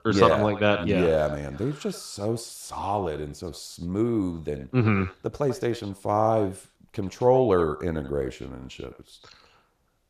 or yeah. something like that yeah. yeah man they're just so solid and so smooth and mm-hmm. the playstation 5 controller integration and shit was...